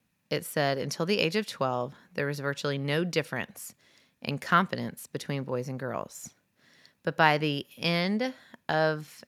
it said until the age of 12, there was virtually no difference in confidence between boys and girls. But by the end of